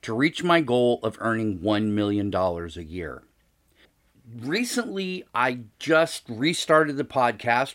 to reach my goal of earning 1 million dollars a year. Recently, I just restarted the